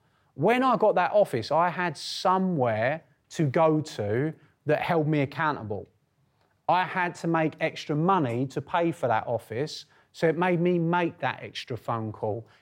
When I got that office, I had somewhere to go to that held me accountable. I had to make extra money to pay for that office. So it made me make that extra phone call,